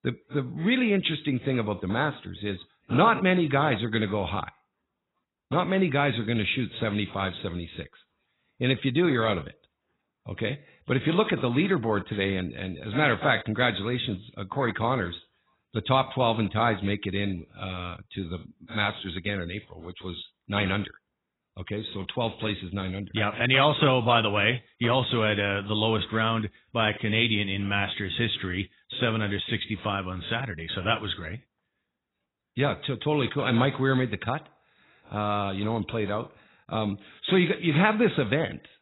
The, the really interesting thing about the masters is not many guys are going to go high. Not many guys are going to shoot 75, 76. And if you do, you're out of it. Okay. But if you look at the leaderboard today, and, and as a matter of fact, congratulations, uh, Corey Connors, the top 12 in ties make it in uh, to the Masters again in April, which was nine under. Okay. So 12 places, nine under. Yeah. And he also, by the way, he also had uh, the lowest round by a Canadian in Masters history, seven under 65 on Saturday. So that was great. Yeah. T- totally cool. And Mike Weir made the cut, uh, you know, and played out. Um, so you, you have this event.